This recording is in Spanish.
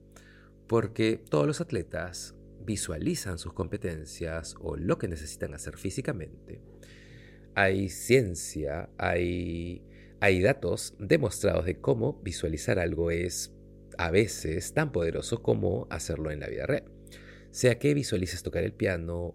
porque todos los atletas visualizan sus competencias o lo que necesitan hacer físicamente, hay ciencia, hay, hay datos demostrados de cómo visualizar algo es a veces tan poderoso como hacerlo en la vida real. Sea que visualices tocar el piano